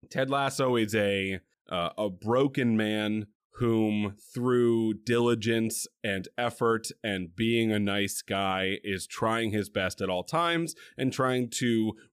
Ted Lasso is a, uh, a broken man. Whom through diligence and effort and being a nice guy is trying his best at all times and trying to